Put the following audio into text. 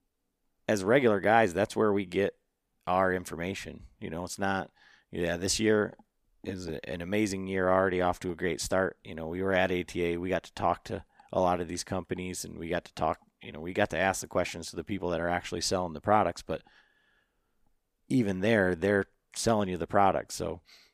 as regular guys that's where we get our information you know it's not yeah this year is a, an amazing year already off to a great start you know we were at ata we got to talk to a lot of these companies and we got to talk you know, we got to ask the questions to the people that are actually selling the products. But even there, they're selling you the product. So,